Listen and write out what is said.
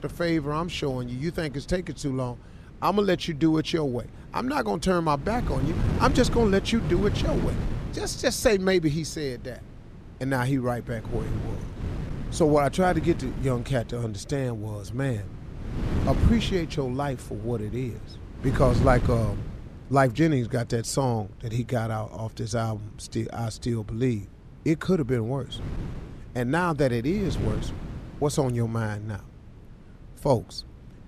the favor I'm showing you. You think it's taking too long. I'm gonna let you do it your way. I'm not gonna turn my back on you. I'm just gonna let you do it your way." Just, just say maybe he said that, and now he right back where he was. So what I tried to get the young cat to understand was, man, appreciate your life for what it is because, like, um. Life Jennings got that song that he got out off this album still I still believe. It could have been worse. And now that it is worse, what's on your mind now? Folks,